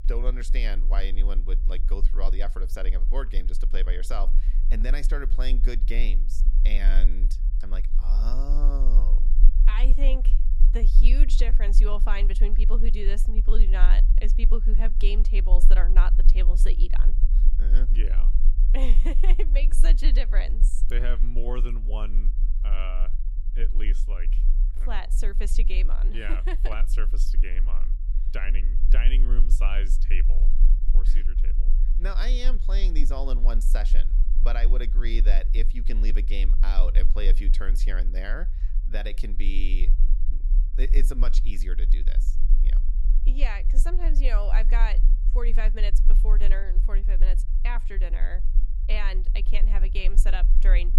don't understand why anyone would like go through all the effort of setting up a board game just to play by yourself. And then I started playing good games and i'm like oh i think the huge difference you will find between people who do this and people who do not is people who have game tables that are not the tables they eat on uh-huh. yeah it makes such a difference they have more than one uh, at least like flat know. surface to game on yeah flat surface to game on dining dining room size table Four-seater table. Now I am playing these all in one session, but I would agree that if you can leave a game out and play a few turns here and there, that it can be it's a much easier to do this. You know? Yeah. Yeah, because sometimes, you know, I've got forty five minutes before dinner and forty five minutes after dinner, and I can't have a game set up during